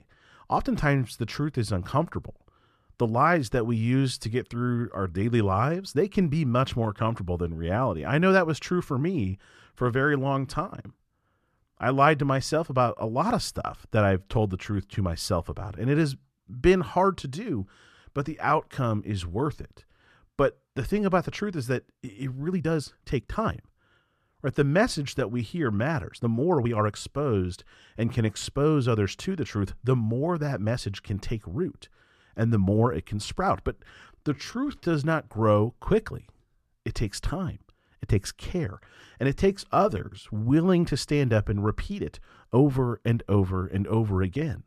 Oftentimes, the truth is uncomfortable the lies that we use to get through our daily lives, they can be much more comfortable than reality. i know that was true for me for a very long time. i lied to myself about a lot of stuff that i've told the truth to myself about, and it has been hard to do, but the outcome is worth it. but the thing about the truth is that it really does take time. right, the message that we hear matters. the more we are exposed and can expose others to the truth, the more that message can take root. And the more it can sprout. But the truth does not grow quickly. It takes time. It takes care. And it takes others willing to stand up and repeat it over and over and over again.